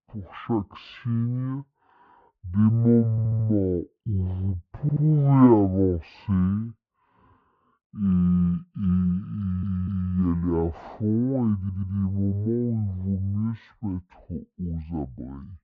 pour chaque signe des moments où vous pouvez avancer. Et, et, et y aller à fond, et des moments où il vaut mieux se mettre aux abris.